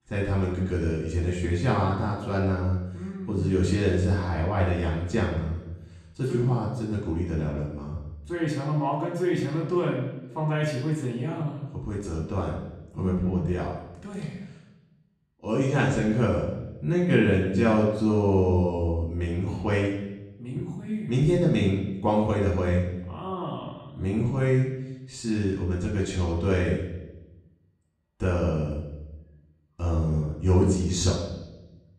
在他们各个的以前的学校啊、大专啊，嗯，或者是有些人是海外的洋将啊，这句话真的鼓励得了人吗？最强的矛跟最强的盾放在一起会怎样、啊？会不会折断？会不会破掉、嗯？对，我印象很深刻。那个人叫做明辉。明辉，明天的明，光辉的辉啊！明辉是我们这个球队的，呃，游几手